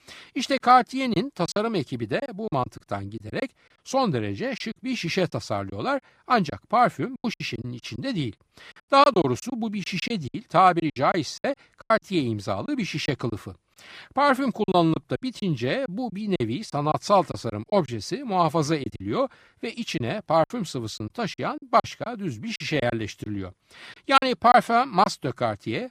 İşte Cartier'in tasarım ekibi de bu mantıktan giderek son derece şık bir şişe tasarlıyorlar. Ancak parfüm bu şişenin içinde değil. Daha doğrusu bu bir şişe değil. Tabiri caizse Cartier imzalı bir şişe kılıfı. Parfüm kullanılıp da bitince bu bir nevi sanatsal tasarım objesi muhafaza ediliyor ve içine parfüm sıvısını taşıyan başka düz bir şişe yerleştiriliyor. Yani parfüm Mas d'Artie